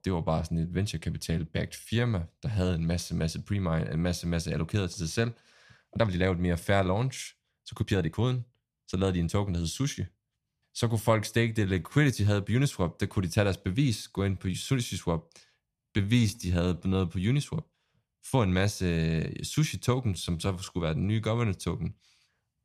det var bare sådan et venture capital backed firma, der havde en masse, masse pre en masse, masse allokeret til sig selv. Og der ville de lave et mere fair launch, så kopierede de koden, så lavede de en token, der hed Sushi. Så kunne folk stake det liquidity, de havde på Uniswap, der kunne de tage deres bevis, gå ind på SushiSwap, bevis, de havde på noget på Uniswap, få en masse Sushi tokens som så skulle være den nye governance token,